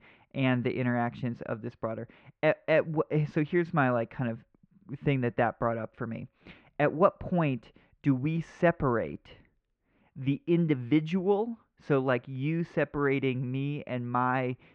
and the interactions of this broader at, at w- so here's my like kind of thing that that brought up for me at what point do we separate the individual so like you separating me and my